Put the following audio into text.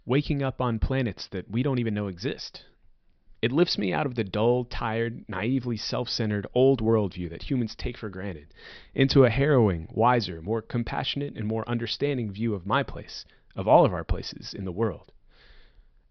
waking up on planets that we don't even know exist. It lifts me out of the dull, tired, naively self centered old worldview that humans take for granted into a harrowing, wiser, more compassionate, and more understanding view of my place, of all of our places in the world.